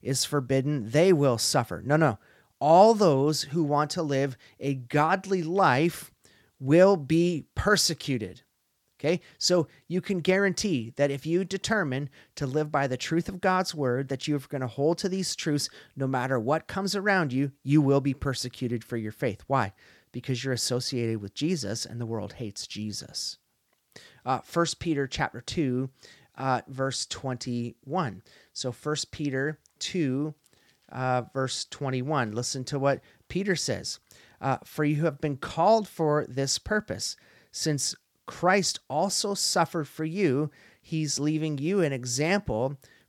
is forbidden they will suffer. No, no. All those who want to live a godly life will be persecuted. Okay? So you can guarantee that if you determine to live by the truth of God's word that you're going to hold to these truths no matter what comes around you, you will be persecuted for your faith. Why? Because you're associated with Jesus and the world hates Jesus. Uh, 1 Peter chapter 2 uh, verse 21. So 1 Peter 2 uh, verse 21. Listen to what Peter says. Uh, for you have been called for this purpose. Since Christ also suffered for you, he's leaving you an example